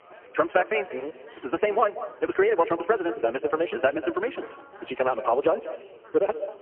trump's vaccine mm-hmm. this is the same one that was created while trump was president is that misinformation is that misinformation did she come out and apologize for that